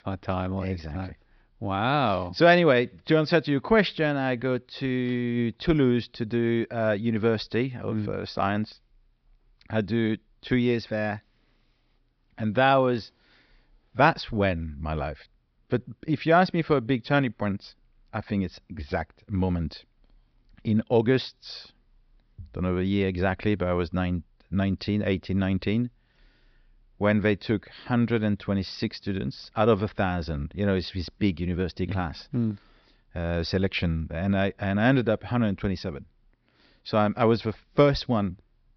my time exactly incident. Wow. So anyway, to answer to your question, I go to Toulouse to do uh, university of mm. uh, science. I do two years there. And that was that's when my life. But if you ask me for a big turning point, I think it's exact moment. In August, don't know the year exactly, but I was 19. 1918-19, When they took hundred and twenty six students out of a thousand, you know, it's this big university class mm. uh, selection, and I and I ended up hundred and twenty seven. So I'm, I was the first one.